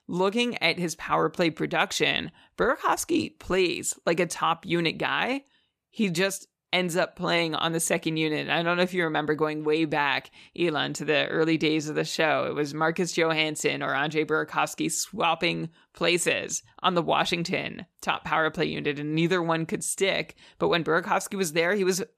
looking at his power play production, Burakovsky plays like a top unit guy. He just. Ends up playing on the second unit. I don't know if you remember going way back, Elon, to the early days of the show. It was Marcus Johansson or Andre Burakowski swapping places on the Washington top power play unit, and neither one could stick. But when Burakowski was there, he was